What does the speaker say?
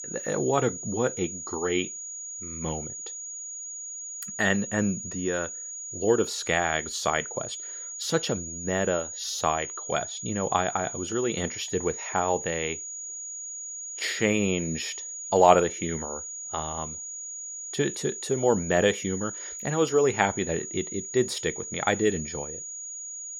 what a what a great moment. And and the uh Lord of Skag's side quest, such a meta side quest. you know I, I was really interested with how they changed a lot of the humor um, to, to to more meta humor. and I was really happy that it, it, it did stick with me. I did enjoy it.